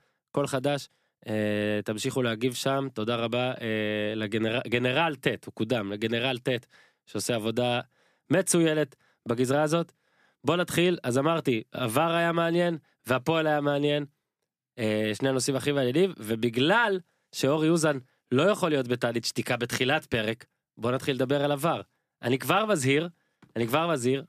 Uh, תמשיכו להגיב שם תודה רבה uh, לגנרל גנרל ט' הוא קודם לגנרל ט' שעושה עבודה מצויינת בגזרה הזאת. בוא נתחיל אז אמרתי עבר היה מעניין והפועל היה מעניין. Uh, שני הנושאים הכי מעניינים ובגלל שאורי אוזן לא יכול להיות בטאלית שתיקה בתחילת פרק בוא נתחיל לדבר על עבר אני כבר מזהיר אני כבר מזהיר.